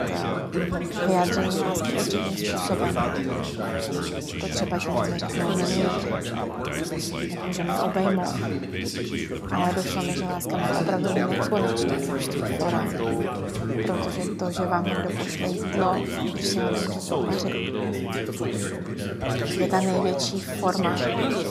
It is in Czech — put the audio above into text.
vyjádření lásky určitým způsobem. A to třeba tím, že mi řeknou miluju tě, nebo že mě obejmou. Ale došlo mi, že láska má opravdu nekonečné množství forem, protože to, že vám někdo pošle jídlo, když si ho nemůžete uvařit, je ta největší forma